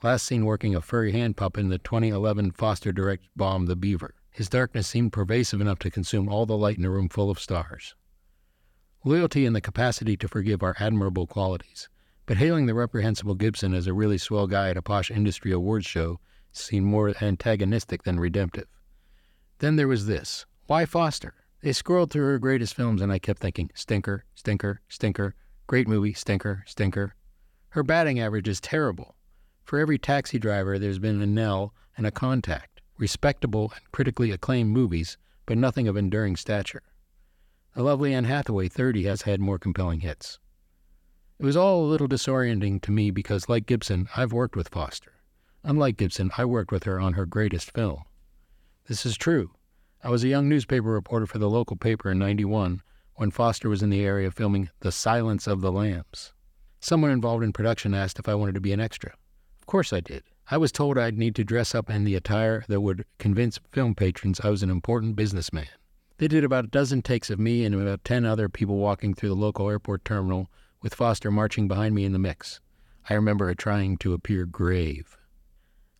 Last seen working a furry hand pup in the 2011 Foster direct bomb The Beaver. His darkness seemed pervasive enough to consume all the light in a room full of stars. Loyalty and the capacity to forgive are admirable qualities, but hailing the reprehensible Gibson as a really swell guy at a posh industry awards show seemed more antagonistic than redemptive. Then there was this Why Foster? They scrolled through her greatest films and I kept thinking Stinker, stinker, stinker. Great movie, stinker, stinker. Her batting average is terrible for every taxi driver there's been a nell and a contact respectable and critically acclaimed movies but nothing of enduring stature. the lovely anne hathaway thirty has had more compelling hits it was all a little disorienting to me because like gibson i've worked with foster unlike gibson i worked with her on her greatest film. this is true i was a young newspaper reporter for the local paper in ninety one when foster was in the area filming the silence of the lambs someone involved in production asked if i wanted to be an extra. Of course I did. I was told I'd need to dress up in the attire that would convince film patrons I was an important businessman. They did about a dozen takes of me and about ten other people walking through the local airport terminal with Foster marching behind me in the mix. I remember it trying to appear grave.